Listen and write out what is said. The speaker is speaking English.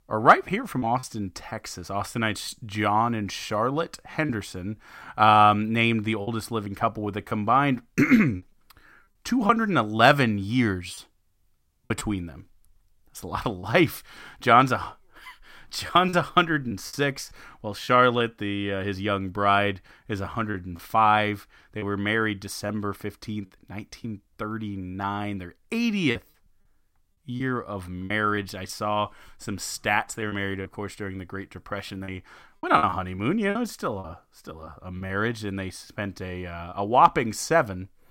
are right here from Austin, Texas. Austinites John and Charlotte Henderson um, named the oldest living couple with a combined 211 years between them. That's a lot of life. John's, a, John's 106, while Charlotte, the uh, his young bride, is 105. They were married December 15th, 1939. They're 80th. Year of marriage. I saw some stats. They were married, of course, during the Great Depression. They went on a honeymoon. You know, it's still a still a, a marriage, and they spent a uh, a whopping seven